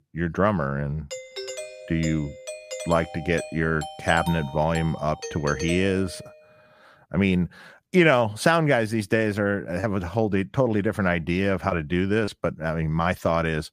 your drummer, and do you like to get your cabinet volume up to where he is? I mean, you know, sound guys these days are have a whole di- totally different idea of how to do this. But I mean, my thought is